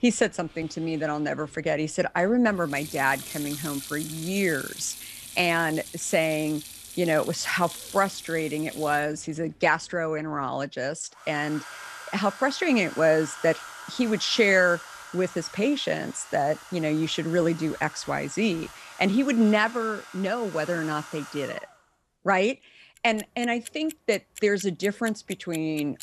he said something to me that i'll never forget he said i remember my dad coming home for years and saying you know it was how frustrating it was he's a gastroenterologist and how frustrating it was that he would share with his patients that you know you should really do xyz and he would never know whether or not they did it right and and i think that there's a difference between